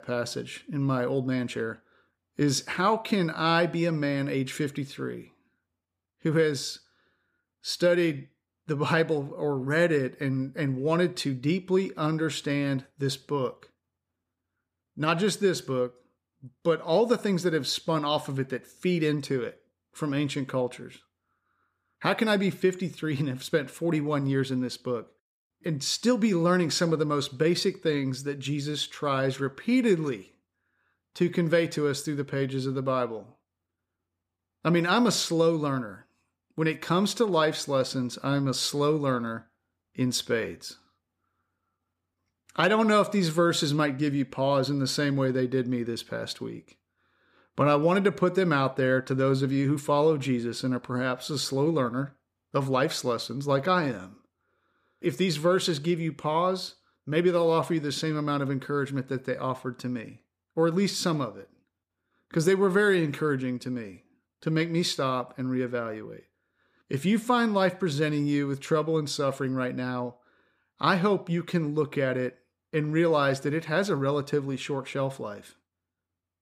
passage in my old man chair, is how can I be a man age 53 who has Studied the Bible or read it and and wanted to deeply understand this book. Not just this book, but all the things that have spun off of it that feed into it from ancient cultures. How can I be 53 and have spent 41 years in this book and still be learning some of the most basic things that Jesus tries repeatedly to convey to us through the pages of the Bible? I mean, I'm a slow learner. When it comes to life's lessons, I'm a slow learner in spades. I don't know if these verses might give you pause in the same way they did me this past week, but I wanted to put them out there to those of you who follow Jesus and are perhaps a slow learner of life's lessons like I am. If these verses give you pause, maybe they'll offer you the same amount of encouragement that they offered to me, or at least some of it, because they were very encouraging to me to make me stop and reevaluate. If you find life presenting you with trouble and suffering right now, I hope you can look at it and realize that it has a relatively short shelf life.